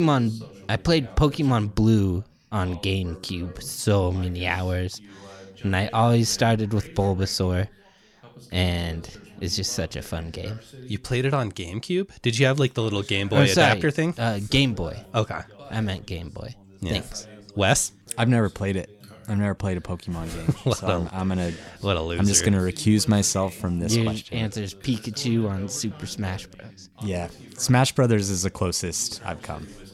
I played Pokemon blue on gamecube so many hours and I always started with bulbasaur and it's just such a fun game. You played it on GameCube? Did you have like the little Game Boy oh, adapter sorry. thing? Uh, game Boy. Okay, I meant Game Boy. Yeah. Thanks, Wes. I've never played it. I've never played a Pokemon game, well, so I'm, I'm gonna. What a loser. I'm just gonna recuse myself from this Your question. Answers Pikachu on Super Smash Bros. Yeah, Smash Brothers is the closest I've come.